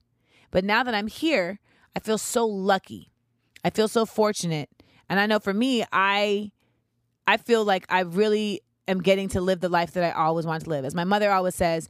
but now that I'm here. I feel so lucky. I feel so fortunate. And I know for me, I, I feel like I really am getting to live the life that I always wanted to live. As my mother always says,